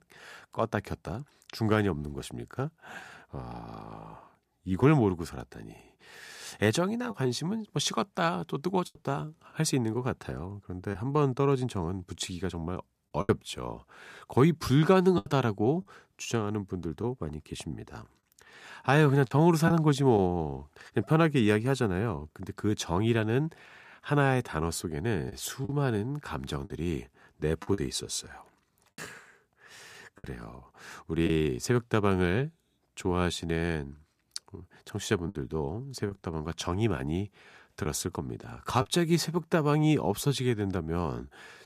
껐다 켰다. 중간이 없는 것입니까? 아... 이걸 모르고 살았다니 애정이나 관심은 뭐 식었다 또 뜨거워졌다 할수 있는 것 같아요 그런데 한번 떨어진 정은 붙이기가 정말 어렵죠 거의 불가능하다라고 주장하는 분들도 많이 계십니다 아유 그냥 정으로 사는 거지 뭐 그냥 편하게 이야기하잖아요 근데 그 정이라는 하나의 단어 속에는 수많은 감정들이 내포돼 있었어요 그래요 우리 새벽 다방을 좋아하시는 청취자분들도 새벽다방과 정이 많이 들었을 겁니다. 갑자기 새벽다방이 없어지게 된다면